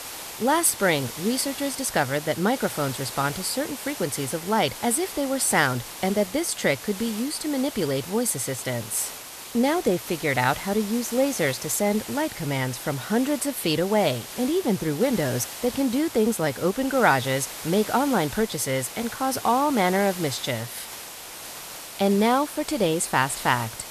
Last spring, researchers discovered that microphones respond to certain frequencies of light as if they were sound, and that this trick could be used to manipulate voice assistants. Now they've figured out how to use lasers to send light commands from hundreds of feet away and even through windows that can do things like open garages, make online purchases, and cause all manner of mischief. And now for today's fast fact